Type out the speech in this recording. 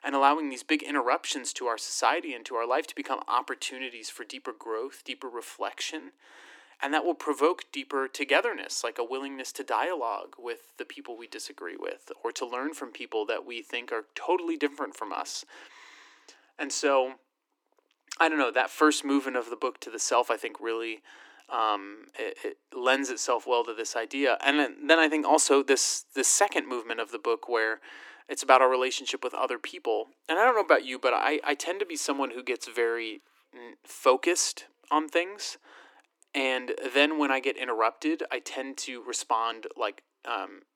and allowing these big interruptions to our society and to our life to become opportunities for deeper growth, deeper reflection. And that will provoke deeper togetherness, like a willingness to dialogue with the people we disagree with or to learn from people that we think are totally different from us. And so, I don't know, that first movement of the book to the self, I think, really um, it, it lends itself well to this idea. And then, then I think also this, this second movement of the book, where it's about our relationship with other people. And I don't know about you, but I, I tend to be someone who gets very focused on things. And then when I get interrupted, I tend to respond like, um,